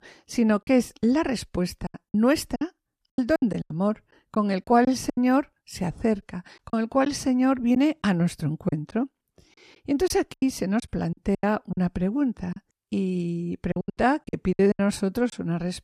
sino que es la respuesta nuestra al don del amor, con el cual el Señor se acerca, con el cual el Señor viene a nuestro encuentro. Y entonces aquí se nos plantea una pregunta, y pregunta que pide de nosotros una